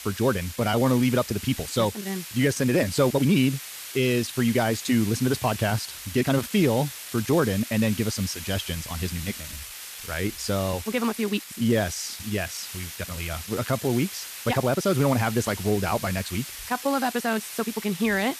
for Jordan, but I wanna leave it up to the people. So I'll send it in. You gotta send it in. So what we need is for you guys to listen to this podcast, get kind of a feel for Jordan, and then give us some suggestions on his new nickname. Right? So we'll give him a few weeks. Yes. Yes. We definitely uh, a couple of weeks. Like yeah. a couple of episodes, we don't want to have this like rolled out by next week. Couple of episodes so people can hear it,